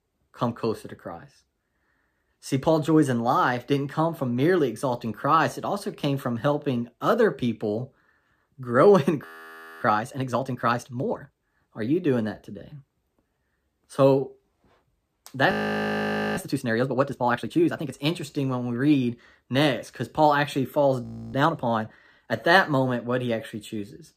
come closer to Christ." See, Paul's joys in life didn't come from merely exalting Christ. It also came from helping other people grow in Christ and exalting Christ more. Are you doing that today? So that's the two scenarios. But what does Paul actually choose? I think it's interesting when we read next because Paul actually falls down upon at that moment what he actually chooses.